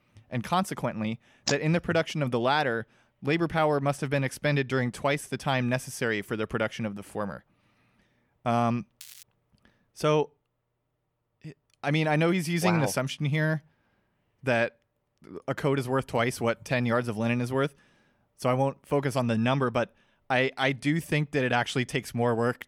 and consequently, that in the production of the latter, labor power must have been expended during twice the time necessary for the production of the former. Um, so, I mean, I know he's using wow. an assumption here that a coat is worth twice what 10 yards of linen is worth. So I won't focus on the number, but I, I do think that it actually takes more work